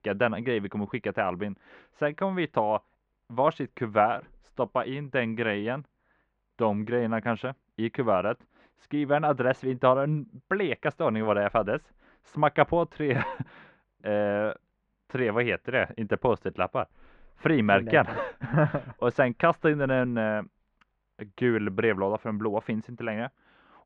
denna grej vi kommer skicka till Albin. Sen kommer vi ta varsitt kuvert, stoppa in den grejen, de grejerna kanske, i kuvertet. Skriva en adress vi inte har en bleka störning vad det är för adress. Smacka på tre eh, tre, vad heter det? Inte postitlappar frimärken det det. och sen kasta in den i en, en gul brevlåda för den blå finns inte längre